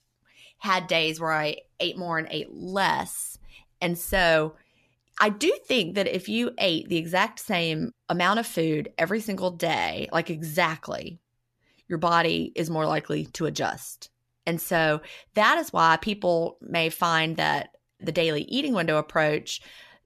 had days where I ate more and ate less, and so I do think that if you ate the exact same amount of food every single day, like exactly, your body is more likely to adjust. And so that is why people may find that the daily eating window approach